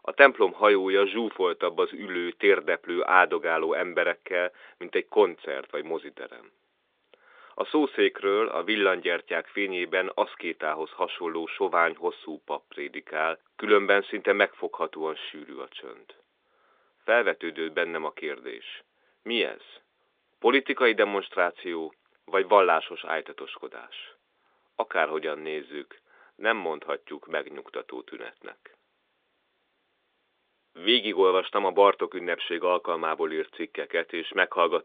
A templom hajója zsúfoltabb az ülő, térdeplő, ádogáló emberekkel, mint egy koncert vagy moziterem. A szószékről a villanygyertyák fényében aszkétához hasonló sovány hosszú pap prédikál, különben szinte megfoghatóan sűrű a csönd. Felvetődő bennem a kérdés. Mi ez? Politikai demonstráció vagy vallásos ájtatoskodás? Akárhogyan nézzük, nem mondhatjuk megnyugtató tünetnek. Végigolvastam a Bartok ünnepség alkalmából írt cikkeket, és